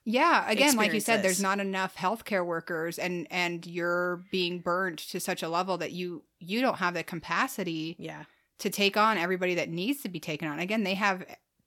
yeah again like you said there's not enough healthcare workers and and you're being burnt to such a level that you you don't have the capacity yeah to take on everybody that needs to be taken on again they have